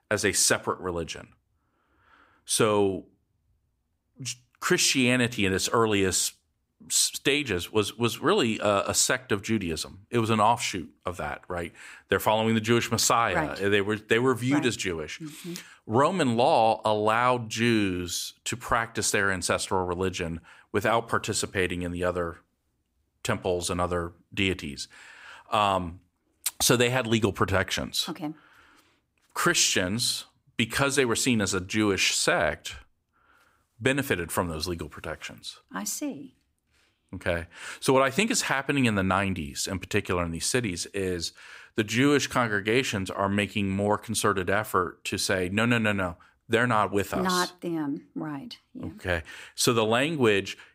as a separate religion. So Christianity in its earliest stages was was really a, a sect of Judaism. It was an offshoot of that, right? They're following the Jewish Messiah. Right. They were they were viewed right. as Jewish. Mm-hmm. Roman law allowed Jews to practice their ancestral religion without participating in the other temples and other deities um, so they had legal protections okay Christians because they were seen as a Jewish sect benefited from those legal protections I see okay so what I think is happening in the 90s in particular in these cities is the Jewish congregations are making more concerted effort to say no no no no they're not with us. Not them, right? Yeah. Okay. So the language